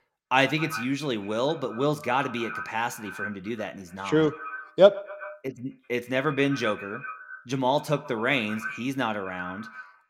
I think it's usually Will, but Will's got to be a capacity for him to do that, and he's not. True. Yep. It, it's never been Joker. Jamal took the reins. He's not around.